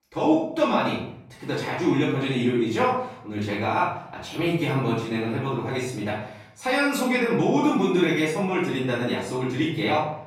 더욱더 많이 특히 더 자주 울려 퍼지는 일요일이죠? 오늘 제가 재미있게 한번 진행을 해보도록 하겠습니다. 사연 소개된 모든 분들에게 선물 드린다는 약속을 드릴게요.